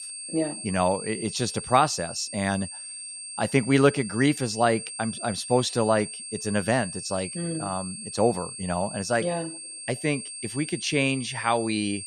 Yeah. You know, it, it's just a process. And I think we look at grief as like I'm I'm supposed to like it's an event. It's like mm. um, it's over, you know? And it's like yeah. I think if we could change how we